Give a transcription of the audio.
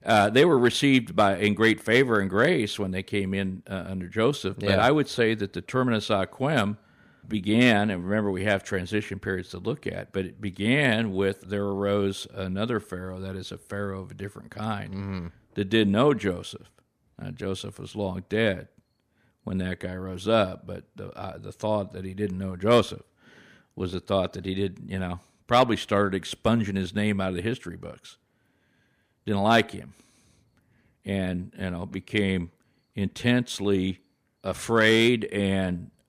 they were received by, in great favor and grace when they came in uh, under joseph but yeah. i would say that the terminus a quem Began and remember we have transition periods to look at, but it began with there arose another pharaoh that is a pharaoh of a different kind mm-hmm. that didn't know Joseph. Now, Joseph was long dead when that guy rose up, but the uh, the thought that he didn't know Joseph was the thought that he didn't you know probably started expunging his name out of the history books. Didn't like him, and and you know, became intensely afraid and.